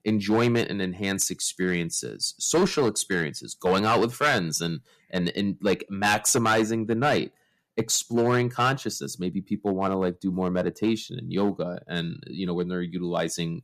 enjoyment and enhanced experiences social experiences going out with friends and and, and like maximizing the night Exploring consciousness, maybe people want to like do more meditation and yoga, and you know when they're utilizing